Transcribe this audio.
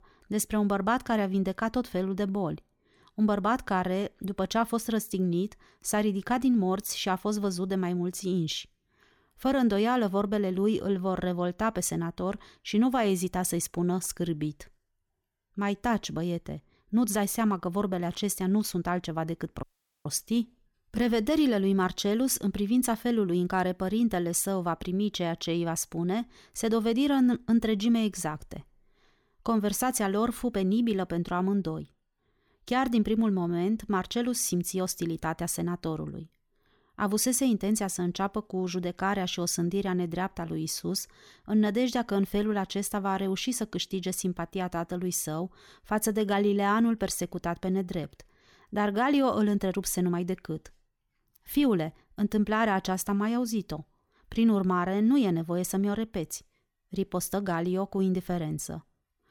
despre un bărbat care a vindecat tot felul de boli. Un bărbat care, după ce a fost răstignit, s-a ridicat din morți și a fost văzut de mai mulți inși. Fără îndoială, vorbele lui îl vor revolta pe senator și nu va ezita să-i spună scârbit. Mai taci, băiete, nu-ți dai seama că vorbele acestea nu sunt altceva decât prostii? Prevederile lui Marcelus în privința felului în care părintele său va primi ceea ce îi va spune se dovediră în întregime exacte. Conversația lor fu penibilă pentru amândoi. Chiar din primul moment, Marcelus simți ostilitatea senatorului. Avusese intenția să înceapă cu judecarea și osândirea nedreaptă a lui Isus, în nădejdea că în felul acesta va reuși să câștige simpatia tatălui său față de Galileanul persecutat pe nedrept, dar Galio îl întrerupse numai decât, Fiule, întâmplarea aceasta mai auzit-o. Prin urmare, nu e nevoie să mi-o repeți, ripostă Galio cu indiferență.